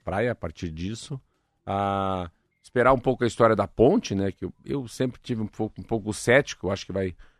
praia a partir disso a ah, esperar um pouco a história da ponte né que eu, eu sempre tive um pouco um pouco cético eu acho que vai